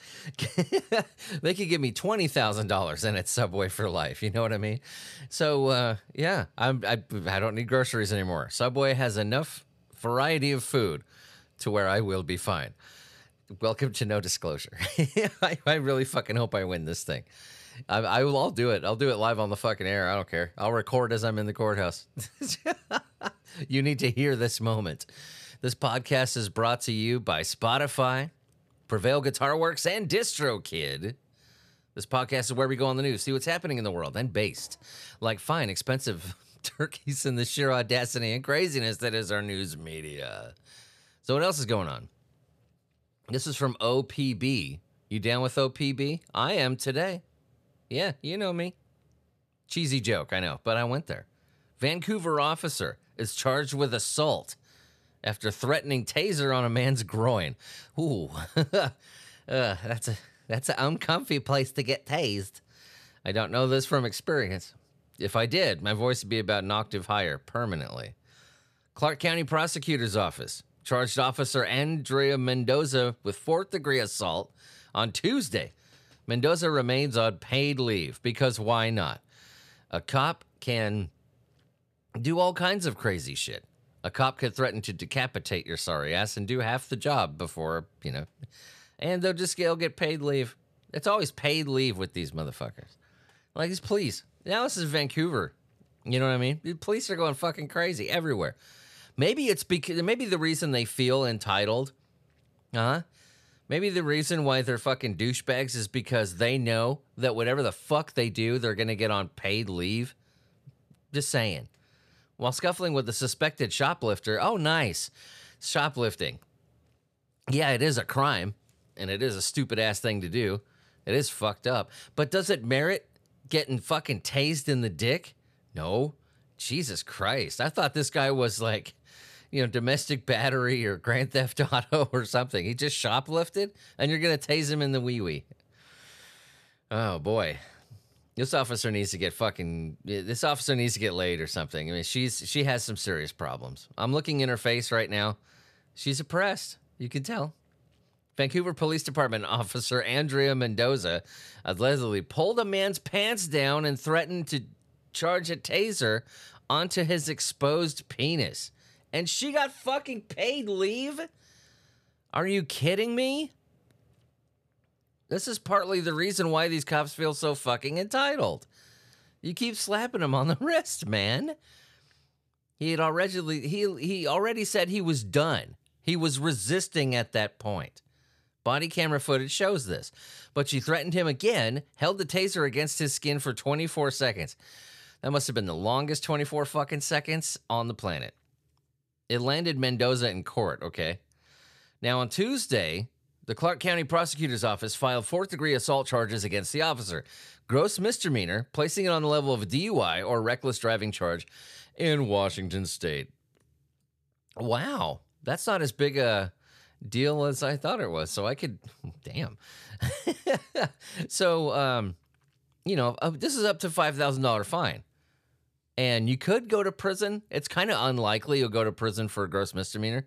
they could give me twenty thousand dollars, and it's Subway for life. You know what I mean? So, uh, yeah, I'm, I I don't need groceries anymore. Subway has enough variety of food to where I will be fine. Welcome to no disclosure. I, I really fucking hope I win this thing. I I will all do it. I'll do it live on the fucking air. I don't care. I'll record as I'm in the courthouse. you need to hear this moment. This podcast is brought to you by Spotify, Prevail Guitar Works, and DistroKid. This podcast is where we go on the news, see what's happening in the world, and based like fine expensive turkeys in the sheer audacity and craziness that is our news media. So, what else is going on? This is from OPB. You down with OPB? I am today. Yeah, you know me. Cheesy joke, I know, but I went there. Vancouver officer is charged with assault. After threatening taser on a man's groin, ooh, uh, that's a that's an uncomfy place to get tased. I don't know this from experience. If I did, my voice would be about an octave higher permanently. Clark County Prosecutor's Office charged Officer Andrea Mendoza with fourth degree assault on Tuesday. Mendoza remains on paid leave because why not? A cop can do all kinds of crazy shit a cop could threaten to decapitate your sorry ass and do half the job before you know and they'll just get, they'll get paid leave it's always paid leave with these motherfuckers like it's police now this is vancouver you know what i mean police are going fucking crazy everywhere maybe it's because maybe the reason they feel entitled huh maybe the reason why they're fucking douchebags is because they know that whatever the fuck they do they're gonna get on paid leave just saying while scuffling with the suspected shoplifter. Oh nice. shoplifting. Yeah, it is a crime and it is a stupid ass thing to do. It is fucked up. But does it merit getting fucking tased in the dick? No. Jesus Christ. I thought this guy was like, you know, domestic battery or grand theft auto or something. He just shoplifted and you're going to tase him in the wee-wee. Oh boy. This officer needs to get fucking this officer needs to get laid or something. I mean she's she has some serious problems. I'm looking in her face right now. She's oppressed. You can tell. Vancouver Police Department officer Andrea Mendoza allegedly pulled a man's pants down and threatened to charge a taser onto his exposed penis. And she got fucking paid leave? Are you kidding me? This is partly the reason why these cops feel so fucking entitled. You keep slapping him on the wrist, man. He had already, he, he already said he was done. He was resisting at that point. Body camera footage shows this. But she threatened him again, held the taser against his skin for 24 seconds. That must have been the longest 24 fucking seconds on the planet. It landed Mendoza in court, okay? Now on Tuesday. The Clark County Prosecutor's Office filed fourth degree assault charges against the officer. Gross misdemeanor, placing it on the level of a DUI or reckless driving charge in Washington state. Wow, that's not as big a deal as I thought it was. So I could, damn. so, um, you know, this is up to $5,000 fine. And you could go to prison. It's kind of unlikely you'll go to prison for a gross misdemeanor.